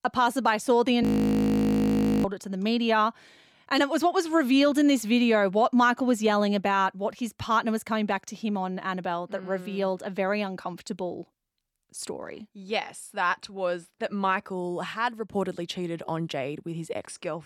A passerby saw the entire sold it to the media. And it was what was revealed in this video, what Michael was yelling about, what his partner was coming back to him on Annabelle, that mm. revealed a very uncomfortable story. Yes, that was that Michael had reportedly cheated on Jade with his